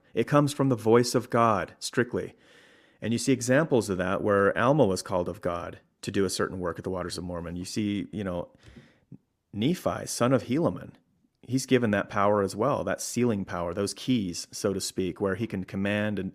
It comes from the voice of God strictly. And you see examples of that where Alma was called of God to do a certain work at the waters of Mormon. You see, you know Nephi, son of Helaman. He's given that power as well, that sealing power, those keys, so to speak, where he can command